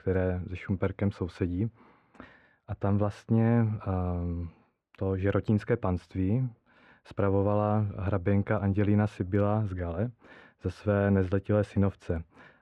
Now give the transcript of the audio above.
se Šumperkem sousedí. A tam vlastně to žerotínské panství spravovala hraběnka Angelina Sibila z Gale ze své nezletilé synovce